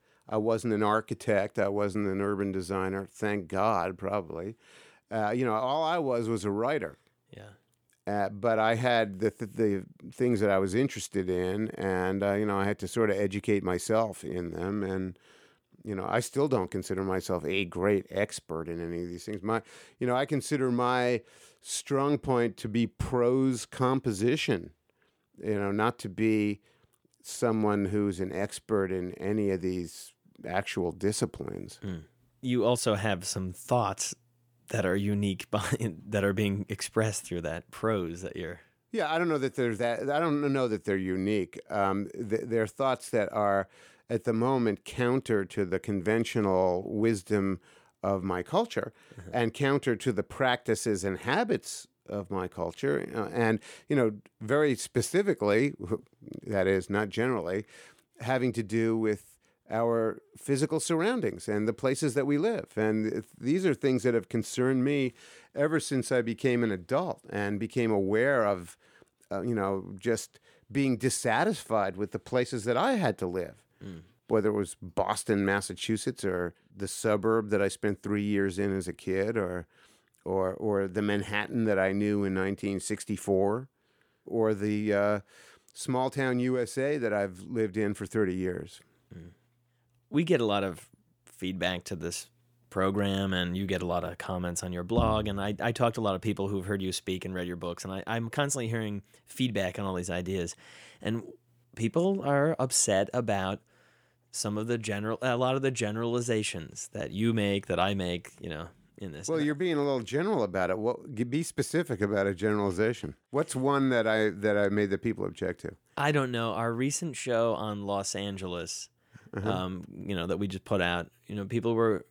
I wasn't an architect, I wasn't an urban designer. Thank God, probably. Uh, you know, all I was was a writer. yeah. Uh, but I had the, the the things that I was interested in, and uh, you know I had to sort of educate myself in them. And you know, I still don't consider myself a great expert in any of these things. My, you know, I consider my strong point to be prose composition, you know, not to be, Someone who's an expert in any of these actual disciplines. Mm. You also have some thoughts that are unique, behind, that are being expressed through that prose that you're. Yeah, I don't know that that. I don't know that they're unique. Um, th- they're thoughts that are, at the moment, counter to the conventional wisdom of my culture mm-hmm. and counter to the practices and habits of my culture uh, and you know very specifically that is not generally having to do with our physical surroundings and the places that we live and th- these are things that have concerned me ever since i became an adult and became aware of uh, you know just being dissatisfied with the places that i had to live mm. whether it was boston massachusetts or the suburb that i spent 3 years in as a kid or or Or the Manhattan that I knew in nineteen sixty four or the uh, small town u s a that I've lived in for thirty years. Mm. We get a lot of feedback to this program, and you get a lot of comments on your blog mm. and i I talk to a lot of people who've heard you speak and read your books, and I, I'm constantly hearing feedback on all these ideas, and people are upset about some of the general a lot of the generalizations that you make that I make, you know well matter. you're being a little general about it well be specific about a generalization what's one that i that i made the people object to i don't know our recent show on los angeles uh-huh. um, you know that we just put out you know people were